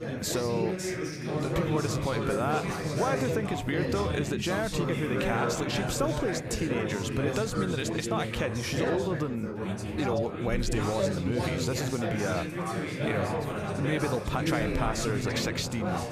So. People were disappointed by that. What I do think is weird, though, is that jenna Ortega, who they cast, like, she still plays teenagers, but it does mean that it's it's not a kid. She's older than, you know, what Wednesday was in the movies. This is going to be a, you know, maybe they'll pa- try and pass her as, like, 16